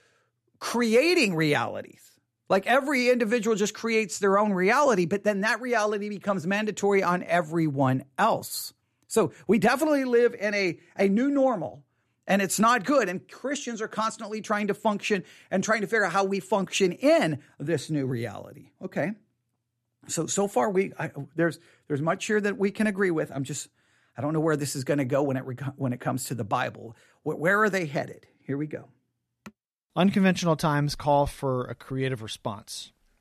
creating realities like every individual just creates their own reality but then that reality becomes mandatory on everyone else so we definitely live in a, a new normal and it's not good and Christians are constantly trying to function and trying to figure out how we function in this new reality okay so so far we I, there's there's much here that we can agree with I'm just I don't know where this is going to go when it when it comes to the Bible where, where are they headed here we go Unconventional times call for a creative response. Uh,